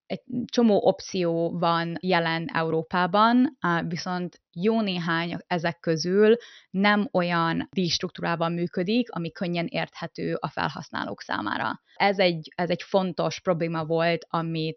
egy csomó opció van jelen Európában, á, viszont jó néhány ezek közül nem olyan díjstruktúrában működik, ami könnyen érthető a felhasználók számára. Ez egy, ez egy fontos probléma volt,